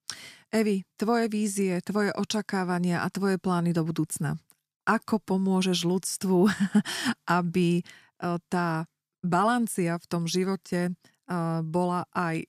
Evi, tvoje vízie, tvoje očakávania a tvoje plány do budúcna? ako pomôžeš ľudstvu, aby tá balancia v tom živote bola aj